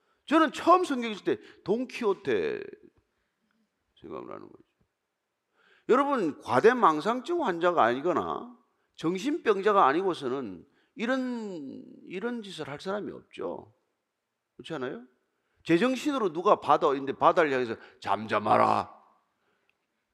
저는 처음 성격있을 때, 동키호테 생각을 하는 거죠. 여러분, 과대망상증 환자가 아니거나, 정신병자가 아니고서는, 이런, 이런 짓을 할 사람이 없죠. 그렇지 않아요? 제정신으로 누가 받아, 있데 받아를 향해서, 잠잠하라.